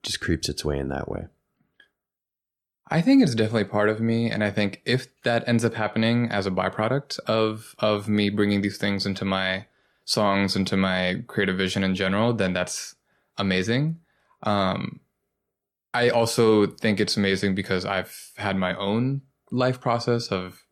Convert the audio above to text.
just creeps its way in that way? I think it's definitely part of me, and I think if that ends up happening as a byproduct of of me bringing these things into my songs, into my creative vision in general, then that's amazing. Um, I also think it's amazing because I've had my own. Life process of,